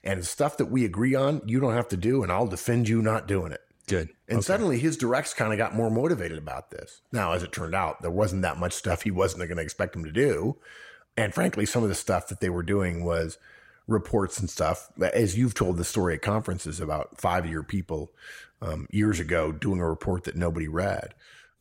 And stuff that we agree on, you don't have to do, and I'll defend you not doing it. Good. And okay. suddenly his directs kind of got more motivated about this. Now, as it turned out, there wasn't that much stuff he wasn't gonna expect him to do. And frankly, some of the stuff that they were doing was reports and stuff. As you've told the story at conferences about five of your people um, years ago doing a report that nobody read.